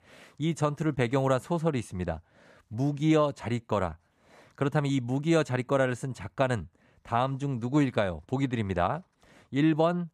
이 전투를 배경으로 한 소설이 있습니다. 무기여 자리거라. 그렇다면 이 무기여 자리거라를 쓴 작가는 다음 중 누구일까요? 보기드립니다 1번